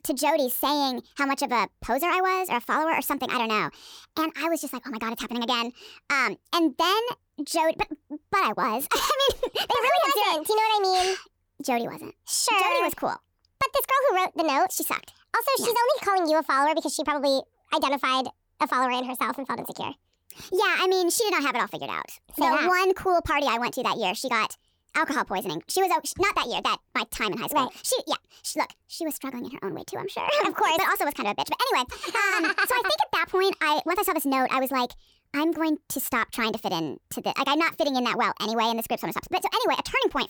to Jody saying how much of a poser I was, or a follower, or something. I don't know. And I was just like, "Oh my god, it's happening again." Um, and then Jody, but but I was. I mean, they but really didn't. Zero... Do you know what I mean? Jody wasn't sure. Jody was cool but this girl who wrote the note she sucked also she's yeah. only calling you a follower because she probably identified a follower in herself and felt insecure yeah i mean she did not have it all figured out so one cool party i went to that year she got alcohol poisoning she was she, not that year that my time in high school right. she yeah she, look she was struggling in her own way too. I'm sure, of course, but also was kind of a bitch. But anyway, um, so I think at that point, I once I saw this note, I was like, "I'm going to stop trying to fit in to the like I'm not fitting in that well anyway in this group." So I'm gonna stop. But so anyway, a turning point